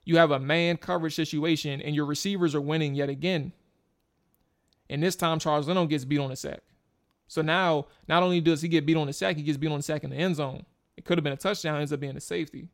you have a man coverage situation and your receivers are winning yet again. And this time, Charles Leno gets beat on the sack. So, now not only does he get beat on the sack, he gets beat on the sack in the end zone. It could have been a touchdown, it ends up being a safety.